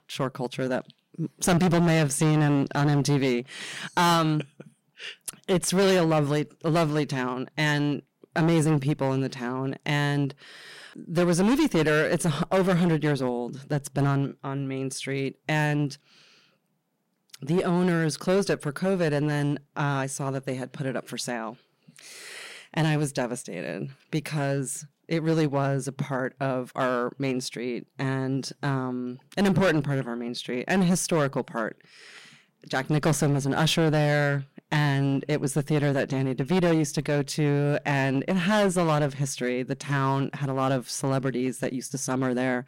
shore culture that some people may have seen in, on MTV. Um, it's really a lovely lovely town and amazing people in the town. And there was a movie theater, it's a, over 100 years old, that's been on, on Main Street. And the owners closed it for COVID, and then uh, I saw that they had put it up for sale. And I was devastated because. It really was a part of our Main Street, and um, an important part of our Main Street, and historical part. Jack Nicholson was an usher there, and it was the theater that Danny DeVito used to go to, and it has a lot of history. The town had a lot of celebrities that used to summer there.